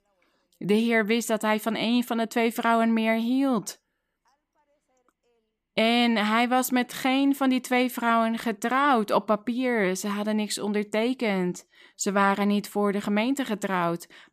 De Heer wist dat hij van één van de twee vrouwen meer hield. En hij was met geen van die twee vrouwen getrouwd op papier. Ze hadden niks ondertekend. Ze waren niet voor de gemeente getrouwd,